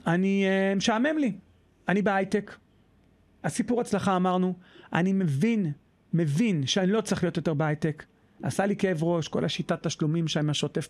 אני משעמם לי. אני בהייטק. הסיפור הצלחה אמרנו, אני מבין, מבין שאני לא צריך להיות יותר בהייטק. עשה לי כאב ראש, כל השיטת תשלומים שם, השוטף